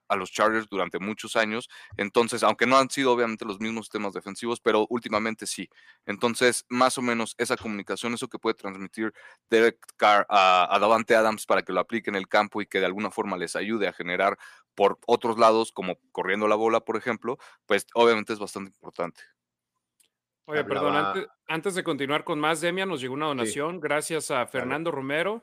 a los Chargers durante muchos años. Entonces, aunque no han sido obviamente los mismos temas defensivos, pero últimamente sí. Entonces, más o menos esa comunicación, eso que puede transmitir Derek Carr a, a Davante Adams para que lo aplique en el campo y que de alguna forma les ayude a generar por otros lados, como corriendo la bola, por ejemplo, pues obviamente es bastante importante. Oye, Hablaba. perdón, antes, antes de continuar con más, Demia nos llegó una donación. Sí. Gracias a Fernando claro. Romero,